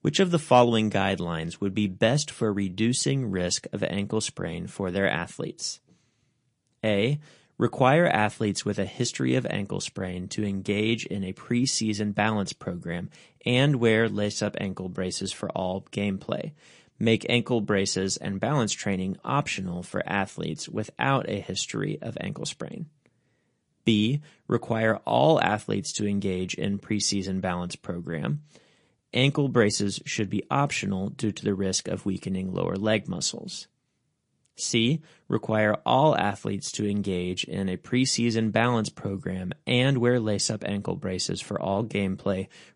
Which of the following guidelines would be best for reducing risk of ankle sprain for their athletes? A. Require athletes with a history of ankle sprain to engage in a preseason balance program and wear lace up ankle braces for all gameplay. Make ankle braces and balance training optional for athletes without a history of ankle sprain. B. Require all athletes to engage in preseason balance program. Ankle braces should be optional due to the risk of weakening lower leg muscles. C. Require all athletes to engage in a preseason balance program and wear lace up ankle braces for all gameplay,